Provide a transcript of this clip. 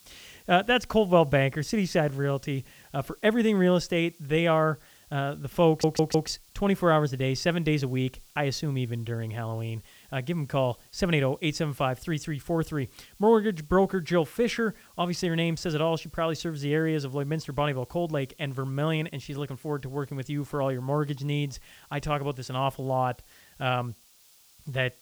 that's Coldwell Banker, Cityside Realty. Uh, for everything real estate, they are uh, the folks 24 hours a day, seven days a week. I assume even during Halloween. Uh, give them a call 780 875 3343. Mortgage broker Jill Fisher. Obviously, her name says it all. She probably serves the areas of Lloyd Minster, Bonneville, Cold Lake, and Vermillion. And she's looking forward to working with you for all your mortgage needs. I talk about this an awful lot um, that